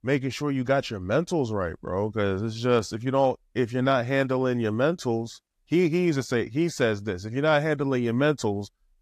making sure you got your mentals right, bro. Because it's just if you don't, if you're not handling your mentals. He, he used to say he says this if you're not handling your mentals,